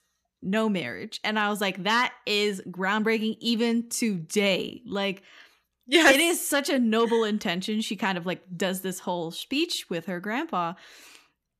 no marriage and i was like that is groundbreaking even today like yeah it is such a noble intention she kind of like does this whole speech with her grandpa